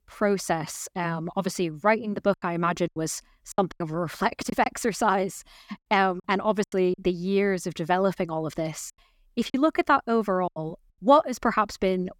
process, um, obviously writing the book, I imagine, was something of a reflective exercise. Um, and obviously the years of developing all of this. If you look at that overall, what has perhaps been